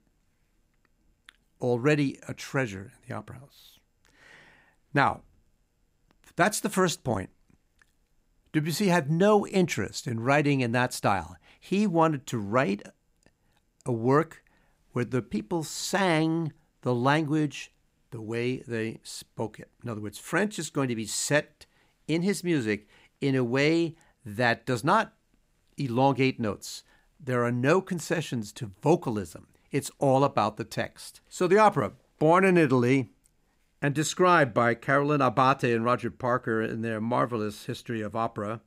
already a treasure in the opera house. Now, that's the first point. Debussy had no interest in writing in that style. He wanted to write a work where the people sang the language the way they spoke it. In other words, French is going to be set in his music in a way that does not elongate notes. There are no concessions to vocalism, it's all about the text. So the opera, born in Italy. And described by Carolyn Abate and Roger Parker in their marvelous history of opera,